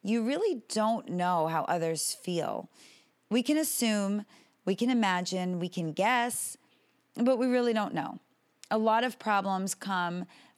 you really don't know how others feel. We can assume, we can imagine, we can guess, but we really don't know. A lot of problems come